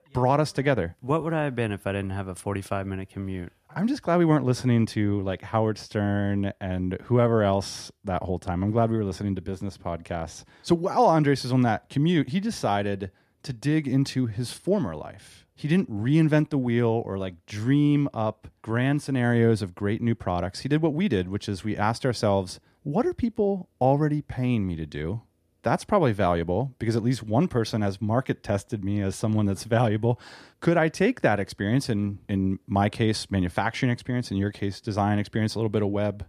Brought us together. What would I have been if I didn't have a 45 minute commute? I'm just glad we weren't listening to like Howard Stern and whoever else that whole time. I'm glad we were listening to business podcasts. So while Andres was on that commute, he decided to dig into his former life. He didn't reinvent the wheel or like dream up grand scenarios of great new products. He did what we did, which is we asked ourselves, what are people already paying me to do? that's probably valuable because at least one person has market tested me as someone that's valuable could i take that experience and in my case manufacturing experience in your case design experience a little bit of web